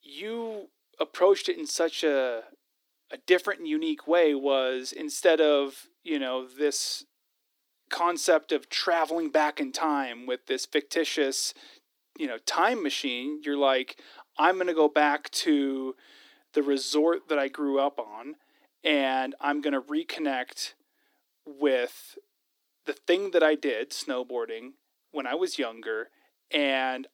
you approached it in such a. A different and unique way was instead of, you know, this concept of traveling back in time with this fictitious, you know, time machine, you're like, I'm going to go back to the resort that I grew up on and I'm going to reconnect with the thing that I did, snowboarding, when I was younger. And